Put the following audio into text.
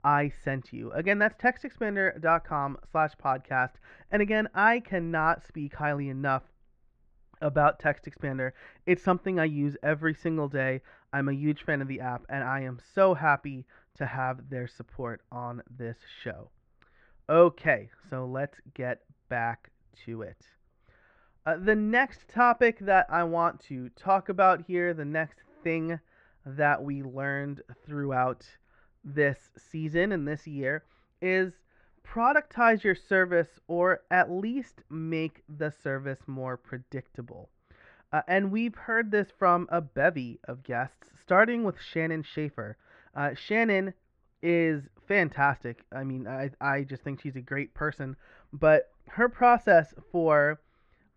i sent you again that's textexpander.com slash podcast and again i cannot speak highly enough about Text Expander. It's something I use every single day. I'm a huge fan of the app and I am so happy to have their support on this show. Okay, so let's get back to it. Uh, the next topic that I want to talk about here, the next thing that we learned throughout this season and this year is. Productize your service or at least make the service more predictable. Uh, and we've heard this from a bevy of guests, starting with Shannon Schaefer. Uh, Shannon is fantastic. I mean, I, I just think she's a great person, but her process for uh,